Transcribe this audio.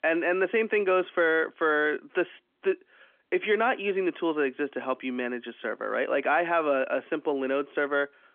and and the same thing goes for for this the. the if you're not using the tools that exist to help you manage a server right like i have a, a simple linode server